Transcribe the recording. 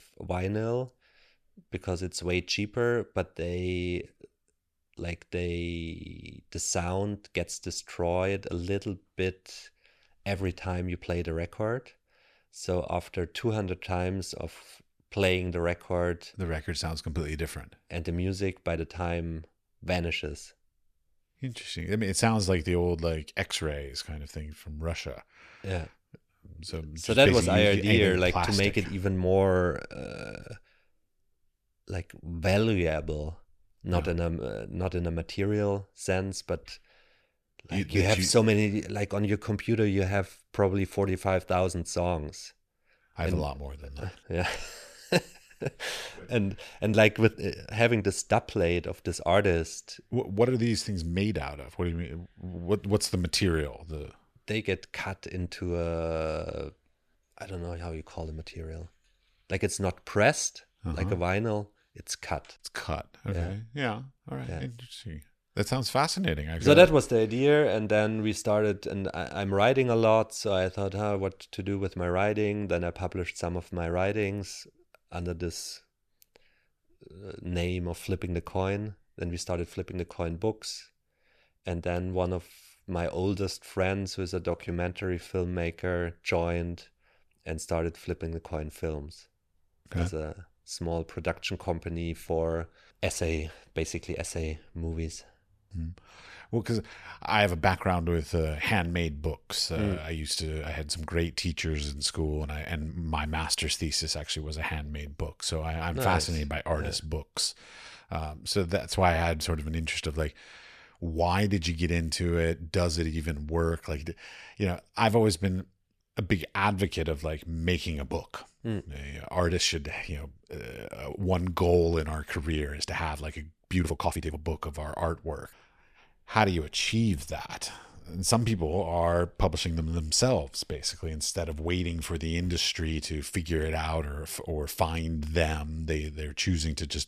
vinyl because it's way cheaper. But they like they the sound gets destroyed a little bit every time you play the record. So after two hundred times of playing the record the record sounds completely different and the music by the time vanishes interesting i mean it sounds like the old like x-rays kind of thing from russia yeah so so that was my idea like plastic. to make it even more uh, like valuable not yeah. in a uh, not in a material sense but like you, you have you, so many like on your computer you have probably forty five thousand songs. i and, have a lot more than that. yeah. and and like with having this dub plate of this artist. What are these things made out of? What do you mean? What What's the material? The They get cut into a, I don't know how you call the material. Like it's not pressed uh-huh. like a vinyl. It's cut. It's cut. Okay. Yeah. yeah. All right. Yeah. Interesting. That sounds fascinating. I so that was the idea. And then we started, and I, I'm writing a lot. So I thought, oh, what to do with my writing? Then I published some of my writings under this name of flipping the coin then we started flipping the coin books and then one of my oldest friends who is a documentary filmmaker joined and started flipping the coin films okay. as a small production company for essay basically essay movies well because I have a background with uh, handmade books mm. uh, i used to i had some great teachers in school and i and my master's thesis actually was a handmade book so I, i'm nice. fascinated by artist yeah. books um, so that's why I had sort of an interest of like why did you get into it does it even work like you know I've always been a big advocate of like making a book mm. uh, artists should you know uh, one goal in our career is to have like a beautiful coffee table book of our artwork how do you achieve that and some people are publishing them themselves basically instead of waiting for the industry to figure it out or, or find them they they're choosing to